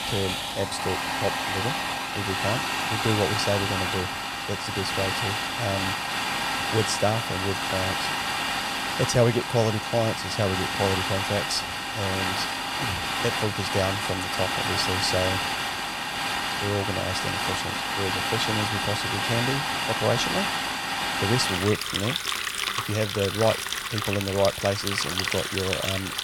to an absolute top level every time. We do what we say we're going to do. That's the best way to, um, with staff and with clients. That's how we get quality clients. That's how we get quality contracts, and it filters down from the top, obviously. So we're organised and efficient. We're as efficient as we possibly can be operationally. The rest will work from there. If you have the right people in the right places, and you've got your um,